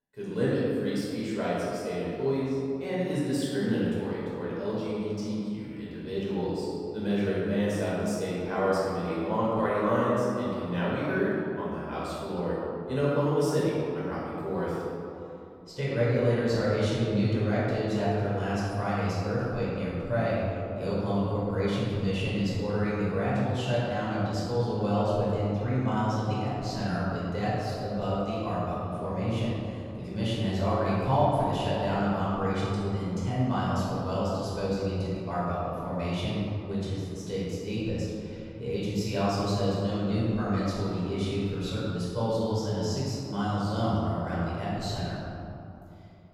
could limit free speech rights of state employees and is discriminatory toward lgbtq individuals the measure advanced out of the state powers committee along party lines and can now be heard on the house floor in oklahoma city i'm robbie korth State regulators are issuing new directives after last Friday's earthquake near Prague. The Oklahoma Corporation Commission is ordering the gradual shutdown of disposal wells within three miles of the epicenter with depths above the Arbuckle Formation. The commission has already called for the shutdown of operations within 10 miles for wells disposing into the Arbuckle Formation, which is the state's deepest. The agency also says no new permits will be issued for certain disposals in a six mile zone around the epicenter.